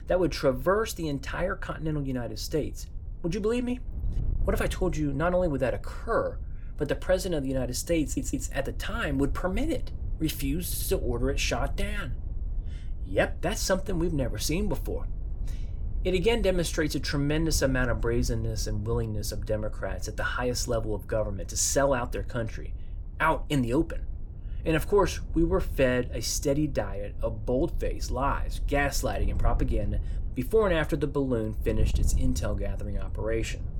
that would traverse the entire continental United States? Would you believe me? What if I told you not only would that occur, but the President of the United States at the time would permit it, refuse to order it shot down? Yep, that's something we've never seen before. It again demonstrates a tremendous amount of brazenness and willingness of Democrats at the highest level of government to sell out their country, out in the open. And of course, we were fed a steady diet of bold faced lies, gaslighting, and propaganda before and after the balloon finished its intel gathering operation.